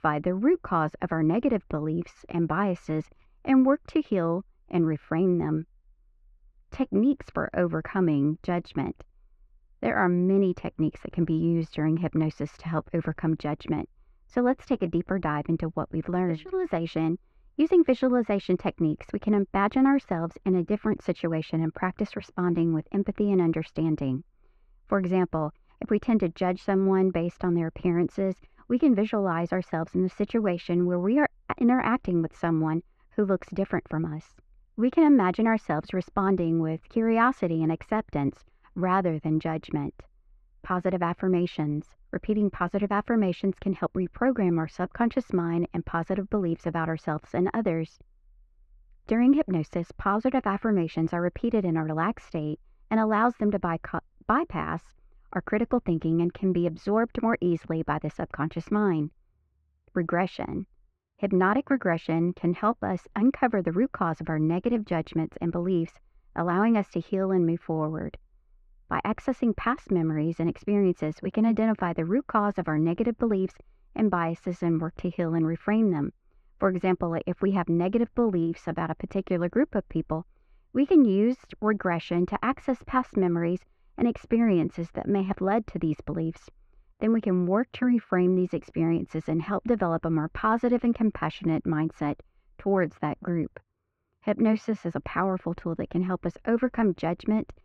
the root cause of our negative beliefs and biases and work to heal and reframe them. Techniques for overcoming judgment. There are many techniques that can be used during hypnosis to help overcome judgment. So let's take a deeper dive into what we've learned. Visualization Using visualization techniques, we can imagine ourselves in a different situation and practice responding with empathy and understanding. For example, if we tend to judge someone based on their appearances, we can visualize ourselves in the situation where we are interacting with someone who looks different from us. We can imagine ourselves responding with curiosity and acceptance rather than judgment positive affirmations repeating positive affirmations can help reprogram our subconscious mind and positive beliefs about ourselves and others during hypnosis positive affirmations are repeated in a relaxed state and allows them to by- bypass our critical thinking and can be absorbed more easily by the subconscious mind regression hypnotic regression can help us uncover the root cause of our negative judgments and beliefs allowing us to heal and move forward by accessing past memories and experiences, we can identify the root cause of our negative beliefs and biases and work to heal and reframe them. For example, if we have negative beliefs about a particular group of people, we can use regression to access past memories and experiences that may have led to these beliefs. Then we can work to reframe these experiences and help develop a more positive and compassionate mindset towards that group. Hypnosis is a powerful tool that can help us overcome judgment.